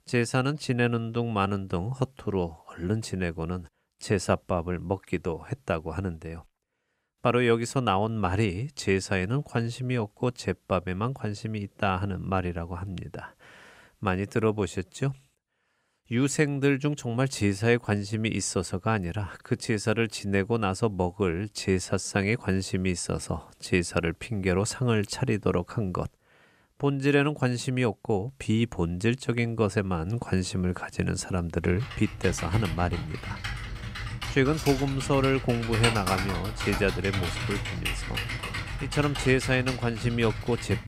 제사는 지내는 둥 마는 둥 허투루 얼른 지내고는 제사밥을 먹기도 했다고 하는데요. 바로 여기서 나온 말이 제사에는 관심이 없고 제밥에만 관심이 있다 하는 말이라고 합니다. 많이 들어보셨죠? 유생들 중 정말 제사에 관심이 있어서가 아니라 그 제사를 지내고 나서 먹을 제사상에 관심이 있어서 제사를 핑계로 상을 차리도록 한것 본질에는 관심이 없고 비본질적인 것에만 관심을 가지는 사람들을 빗대서 하는 말입니다. 최근 복음서를 공부해 나가며 제자들의 모습을 보면서 이처럼 제사에는 관심이 없고